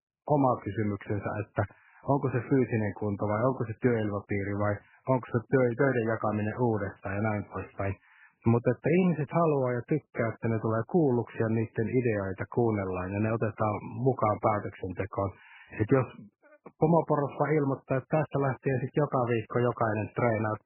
oma kysymyksensä, että onko se fyysinen kunto vai onko se työilmapiiri vai onko se töiden jakaminen uudesta ja näin poispäin. Mutta että ihmiset haluaa ja tykkää, että ne tulee kuulluksia ja niiden ideoita kuunnellaan ja ne otetaan mukaan päätöksentekoon, että jos... Pomo Porosva ilmoittaa, että tästä lähtien sit joka viikko jokainen treenaa